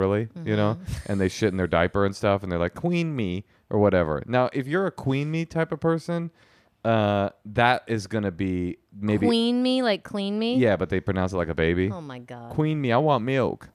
Mm-hmm. You know, and they shit in their diaper and stuff, and they're like, Queen me or whatever. Now, if you're a Queen me type of person, uh, that is gonna be maybe Queen me like clean me. Yeah, but they pronounce it like a baby. Oh my god. Queen me. I want milk.